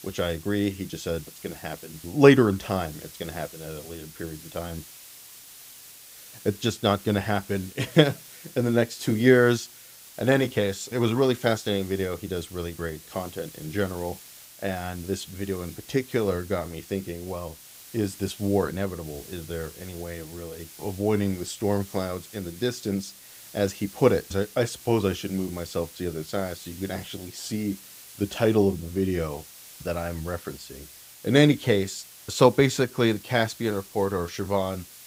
which i agree he just said it's going to happen later in time it's going to happen at a later period in time it's just not going to happen in the next two years in any case it was a really fascinating video he does really great content in general and this video in particular got me thinking well is this war inevitable is there any way of really avoiding the storm clouds in the distance as he put it i suppose i should move myself to the other side so you can actually see the title of the video that I'm referencing. In any case, so basically, the Caspian Report or Siobhan